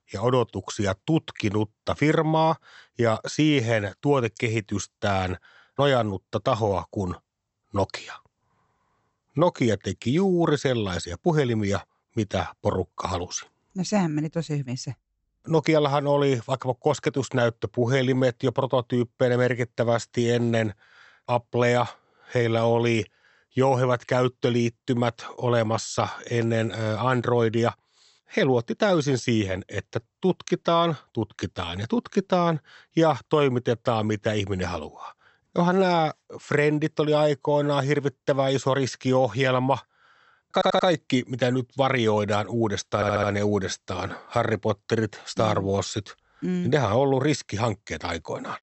ja odotuksia tutkinutta firmaa ja siihen tuotekehitystään nojannutta tahoa kuin Nokia. Nokia teki juuri sellaisia puhelimia, mitä porukka halusi. No sehän meni tosi hyvin se. Nokiallahan oli vaikka kosketusnäyttöpuhelimet jo prototyyppeinä merkittävästi ennen Applea, Heillä oli joohevat käyttöliittymät olemassa ennen Androidia. He luotti täysin siihen, että tutkitaan, tutkitaan ja tutkitaan ja toimitetaan, mitä ihminen haluaa. Johan nämä friendit oli aikoinaan hirvittävä iso riskiohjelma. Kaikki, mitä nyt varjoidaan uudestaan ja uudestaan, Harry Potterit, Star Warsit, mm. niin nehän on ollut riskihankkeet aikoinaan.